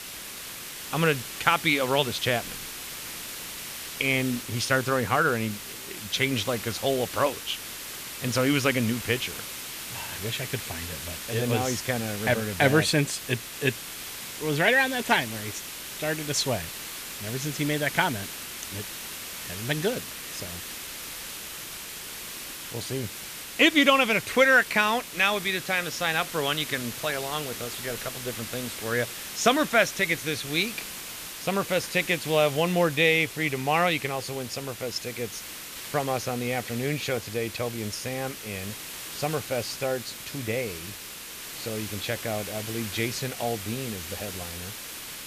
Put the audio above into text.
i'm gonna copy Aroldis roll chapman and he started throwing harder and he it changed like his whole approach and so he was like a new pitcher i wish i could find it but it and was now he's kind of reverted ever, back. ever since it, it was right around that time where he started to sway and ever since he made that comment it hasn't been good so we'll see if you don't have a Twitter account, now would be the time to sign up for one. You can play along with us. We've got a couple different things for you. Summerfest tickets this week. Summerfest tickets we will have one more day for you tomorrow. You can also win Summerfest tickets from us on the afternoon show today. Toby and Sam in. Summerfest starts today. So you can check out, I believe, Jason Aldean is the headliner.